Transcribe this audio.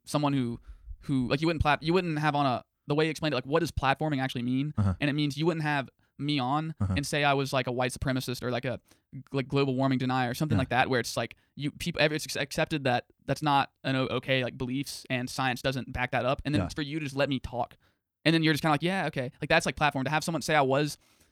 someone who who like you wouldn't plat you wouldn't have on a the way you explained it like what does platforming actually mean uh-huh. and it means you wouldn't have me on uh-huh. and say I was like a white supremacist or like a like global warming denier or something yeah. like that where it's like you people it's accepted that that's not an okay like beliefs and science doesn't back that up and then yeah. it's for you to just let me talk. And then you're just kind of like, yeah, okay, like that's like platform to have someone say I was, um or